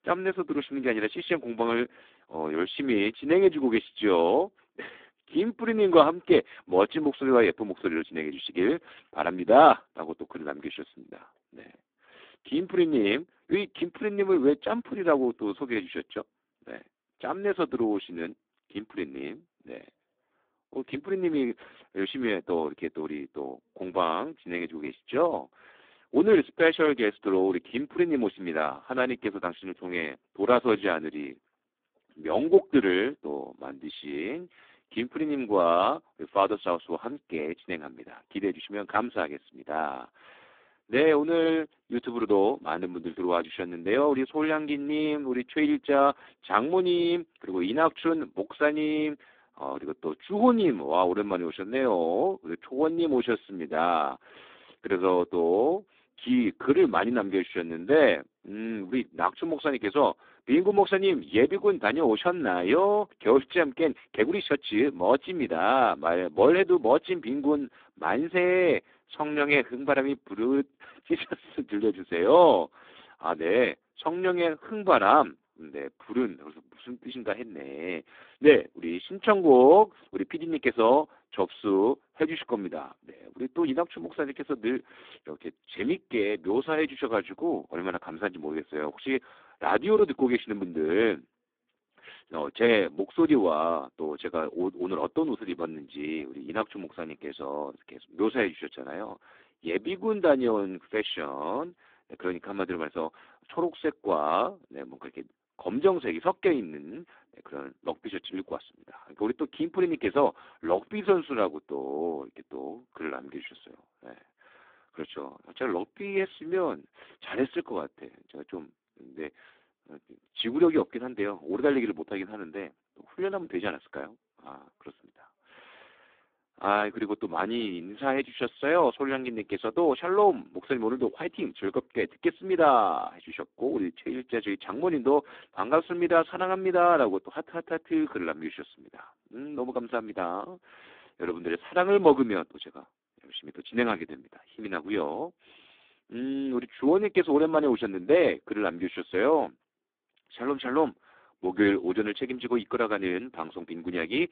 들어오시는 게 아니라 CCM 공방을 어, 열심히 진행해주고 계시죠. 네, 김프리님과 함께 멋진 목소리와 예쁜 목소리로 진행해주시길 바랍니다.라고 또 글을 남겨주셨습니다. 네, 김프리님 왜 김프리님을 왜 짬프리라고 또 소개해주셨죠? 네, 짬내서 들어오시는 김프리님. 네, 오늘 김프리님이 열심히 또 이렇게 또 우리 또 공방 진행해주고 계시죠. 오늘 스페셜 게스트로 우리 김프리님 모십니다. 하나님께서 당신을 통해 돌아서지 않으리 명곡들을 또 만드신 김프리님과 우리 파더 사우스와 함께 진행합니다. 기대해주시면 감사하겠습니다. 네, 오늘 유튜브로도 많은 분들 들어와 주셨는데요. 우리 솔량기 님, 우리 최일자 장모님, 그리고 이낙춘 목사님. 어, 그리고 또 주호 님. 와, 오랜만에 오셨네요. 그리고 초원 님 오셨습니다. 그래서 또기 글을 많이 남겨주셨는데 음~ 우리 낙촌 목사님께서 빈곤 목사님 예비군 다녀오셨나요 겨울잠 깬 개구리 셔츠 멋집니다 말뭘 해도 멋진 빈곤 만세 성령의 흥바람이 부르 찢어스 들려주세요 아~ 네 성령의 흥바람 네, 불은, 무슨 뜻인가 했네. 네, 우리 신청곡, 우리 피디님께서 접수해 주실 겁니다. 네, 우리 또이낙춘 목사님께서 늘 이렇게 재밌게 묘사해 주셔가지고, 얼마나 감사한지 모르겠어요. 혹시 라디오로 듣고 계시는 분들, 어, 제 목소리와 또 제가 옷, 오늘 어떤 옷을 입었는지, 우리 이낙춘 목사님께서 이렇게 묘사해 주셨잖아요. 예비군 다녀온 패션, 네, 그러니까 한마디로 말해서 초록색과 네 뭔가 이렇게 검정색이 섞여 있는 네, 그런 럭비 셔츠를 입고 왔습니다. 그러니까 우리 또 김프리님께서 럭비 선수라고 또 이렇게 또 글을 남겨주셨어요. 네. 그렇죠. 제가 럭비 했으면 잘했을 것 같아. 제가 좀, 근데 지구력이 없긴 한데요. 오래 달리기를 못 하긴 하는데, 또 훈련하면 되지 않았을까요? 아, 그렇습니다. 아 그리고 또 많이 인사해 주셨어요. 솔량기님께서도, 샬롬, 목사님 오늘도 화이팅, 즐겁게 듣겠습니다. 해 주셨고, 우리 최일자 저희 장모님도 반갑습니다. 사랑합니다. 라고 또 하트하트하트 하트, 하트 글을 남겨주셨습니다. 음, 너무 감사합니다. 여러분들의 사랑을 먹으며 또 제가 열심히 또 진행하게 됩니다. 힘이 나고요 음, 우리 주원님께서 오랜만에 오셨는데, 글을 남겨주셨어요. 샬롬, 샬롬. 목요일 오전을 책임지고 이끌어가는 방송 빈 군약이